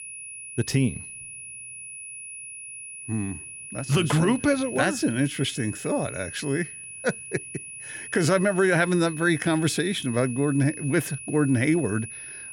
the team. Hmm. That's the group as it was—that's an interesting thought, actually, because I remember having that very conversation about Gordon with Gordon Hayward